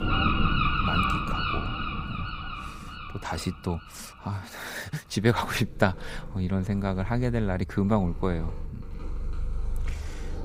만끽하고 또 다시 또 아, 집에 가고 싶다 이런 생각을 하게 될 날이 금방 올 거예요.